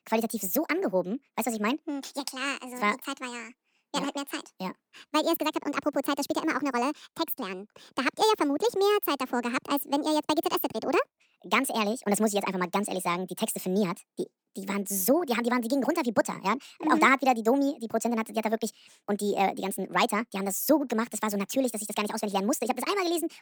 qualitativ so angehoben. Weißt du, was ich meine? Mhm. Ja klar, also war, die Zeit war ja. Wir hatten ja. halt mehr Zeit, Ja. weil ihr es gesagt habt. Und apropos Zeit, das spielt ja immer auch eine Rolle. Text lernen, da habt ihr ja vermutlich mehr Zeit davor gehabt, als wenn ihr jetzt bei GZSZ dreht, oder? Ganz ehrlich, und das muss ich jetzt einfach mal ganz ehrlich sagen: Die Texte für Nihat, die die waren so, die haben, die waren, die gingen runter wie Butter. Ja, mhm. auch da hat wieder die Domi, die Produzentin, hat, die hat da wirklich. Und die, äh, die ganzen Writer, die haben das so gut gemacht. Das war so natürlich, dass ich das gar nicht auswendig lernen musste. Ich habe das einmal gelesen